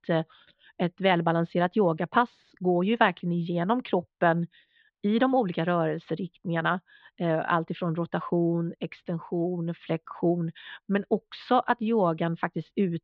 eh, ett välbalanserat yogapass går ju verkligen igenom kroppen i de olika rörelseriktningarna, eh, Allt ifrån rotation, extension, flexion, men också att yogan faktiskt